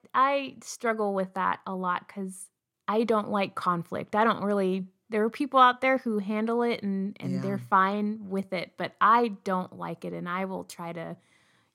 I struggle with that a lot cuz I don't like conflict. I don't really there are people out there who handle it and, and yeah. they're fine with it, but I don't like it, and I will try to,